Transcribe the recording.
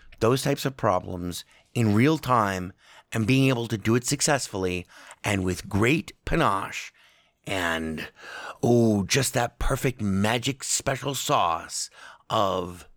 those types of problems in real time and being able to do it successfully and with great panache and, oh, just that perfect magic special sauce of